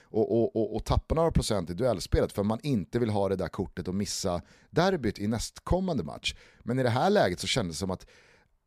och, och, och, och tappar några procent i duellspelet för man inte vill ha det där kortet och missa derbyt i nästkommande match. Men i det här läget så kändes det som att,